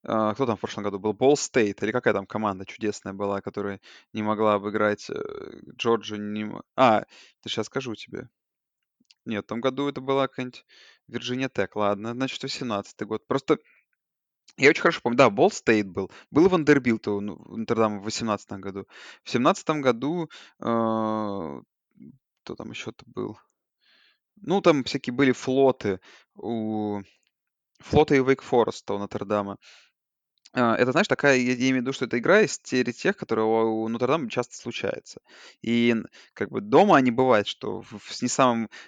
Кто там в прошлом году был? Болл Стейт? Или какая там команда чудесная была, которая не могла обыграть Джорджу? Не... А, ты сейчас скажу тебе. Нет, в том году это была какая-нибудь Вирджиния Тек. Ладно, значит, семнадцатый год. Просто... Я очень хорошо помню. Да, Болл Стейт был. Был Вандербилт у Нотрдама в 2018 ну, году. В семнадцатом году... Кто там еще-то был? Ну, там всякие были флоты у... Флота и Уэйк у Нотрдама. Это, знаешь, такая, я имею в виду, что это игра из тех, которые у нотр часто случается. И как бы дома они бывают, что с не самым